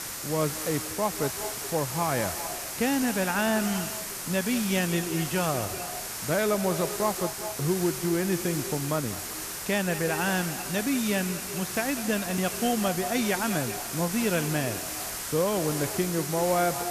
Was a prophet for hire. Balaam was a prophet who would do anything for money. So when the king of Moab